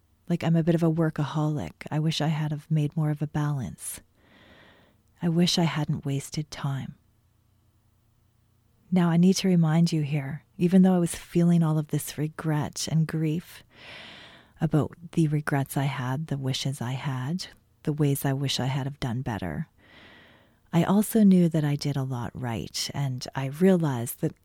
like I'm a bit of a workaholic. I wish I had have made more of a balance. I wish I hadn't wasted time. Now I need to remind you here, even though I was feeling all of this regret and grief about the regrets i had the wishes i had the ways i wish i had of done better i also knew that i did a lot right and i realized that